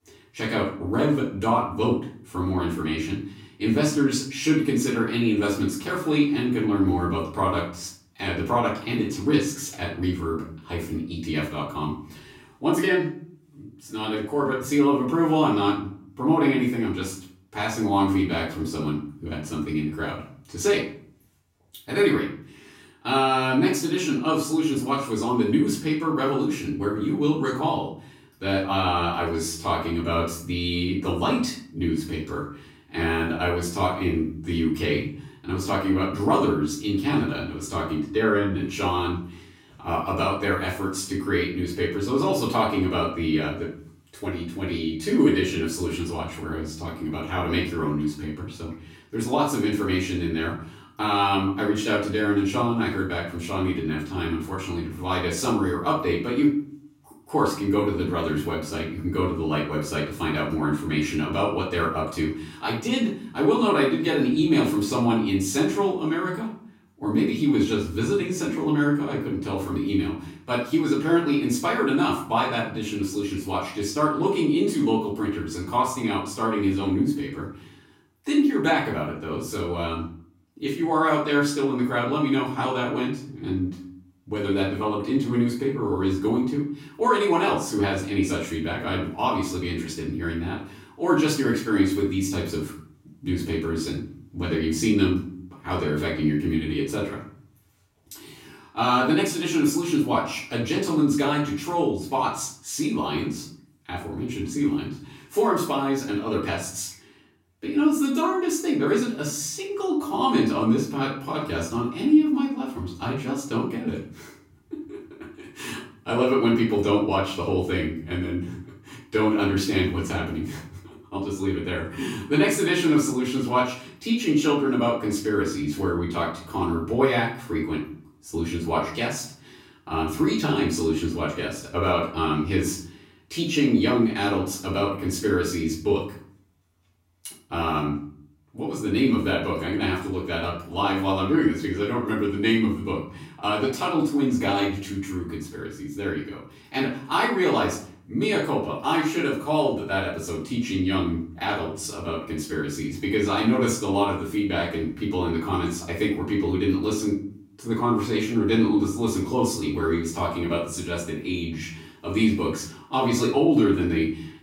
Check out rev.vote for more information. Investors should consider any investments carefully and can learn more about the products, uh, the product and its risks at reverb-etf.com. Once again, it's not a corporate seal of approval i'm not promoting anything i'm just passing along feedback from someone who had something in the crowd to say at any rate uh, next edition of solutions watch was on the newspaper revolution where you will recall that uh, i was talking about the, the light newspaper and i was taught in the uk and i was talking about druthers in canada and i was talking to darren and sean uh, about their efforts to create newspapers, I was also talking about the uh, the 2022 edition of Solutions Watch, where I was talking about how to make your own newspaper. So there's lots of information in there. Um, I reached out to Darren and Sean. I heard back from Sean; he didn't have time, unfortunately, to provide a summary or update. But you, of course, can go to the Druthers website. You can go to the Light website to find out more information about what they're up to. I did. I will note: I did get an email from someone in Central America. Or maybe he was just visiting Central America? I couldn't tell from the email. But he was apparently inspired enough by that edition of Solutions Watch to start looking into local printers and costing out starting his own newspaper. Didn't hear back about it, though, so um, if you are out there still in the crowd, let me know how that went and whether that developed into a newspaper or is going to. Or anyone else who has any such feedback, I'd obviously be interested in hearing that. Or just your experience with these types of newspapers and whether you've seen them. How they're affecting your community, etc. Uh, the next edition of Solutions Watch: A Gentleman's Guide to Trolls, Bots, Sea Lions, aforementioned Sea Lions, Forum Spies, and other pests. But you know, it's the darndest thing. There isn't a single comment on this pod- podcast on any of my platforms. I just don't get it. I love it when people don't watch the whole thing and then don't understand what's happening. I'll just leave it there. The next edition of Solutions Watch Teaching Children About Conspiracies, where we talk to Connor Boyack, frequent Solutions Watch guest, um, three times Solutions Watch guest, about um, his Teaching Young Adults About Conspiracies book. Um,. What was the name of that book? I'm going to have to look that up live while I'm doing this because I don't remember the name of the book. Uh, the Tuttle Twins Guide to True Conspiracies. There you go. And I realize, Mia Copa, I should have called that episode "Teaching Young Adults About Conspiracies" because I noticed a lot of the feedback and people in the comments. I think were people who didn't listen to the conversation or didn't l- listen closely where he was talking about the suggested age of these books, obviously older than the